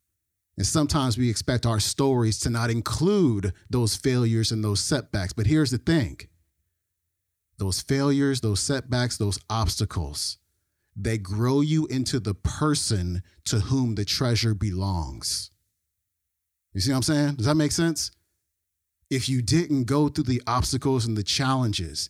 And sometimes we expect our stories to not include those failures and those setbacks. But here's the thing those failures, those setbacks, those obstacles, they grow you into the person to whom the treasure belongs. You see what I'm saying? Does that make sense? If you didn't go through the obstacles and the challenges,